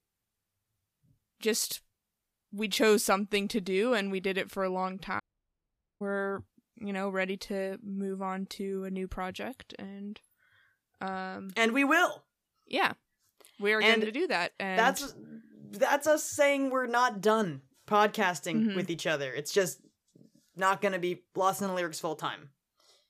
just we chose something to do and we did it for a long time, we're you know ready to move on to a new project and. Um, and we will. Yeah. We are going to do that. And... That's that's us saying we're not done podcasting mm-hmm. with each other. It's just not going to be Lost in the Lyrics full time.